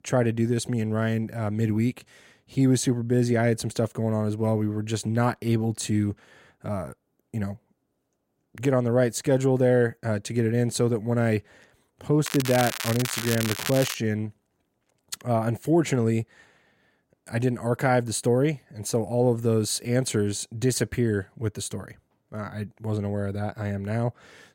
try to do this me and Ryan uh, midweek. He was super busy. I had some stuff going on as well. We were just not able to, uh, you know, get on the right schedule there uh, to get it in. So that when I posted that on Instagram, the question, uh, unfortunately. I didn't archive the story, and so all of those answers disappear with the story. I wasn't aware of that. I am now,